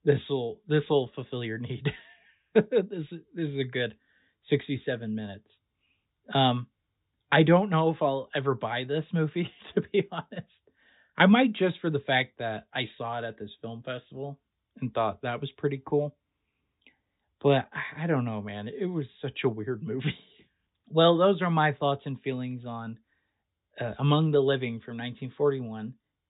this will this will fulfill your need. this this is a good sixty seven minutes. Um, I don't know if I'll ever buy this movie. To be honest, I might just for the fact that I saw it at this film festival and thought that was pretty cool. But I don't know, man. It was such a weird movie. Well, those are my thoughts and feelings on uh, Among the Living from 1941.